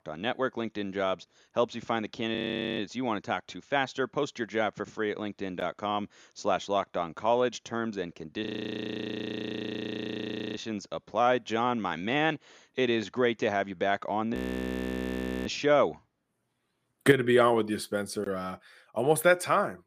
On network linkedin jobs helps you find the candidates you want to talk to faster post your job for free at linkedin.com slash lockdown college terms and conditions apply john my man it is great to have you back on the show Good to be on with you, Spencer. Uh, almost that time.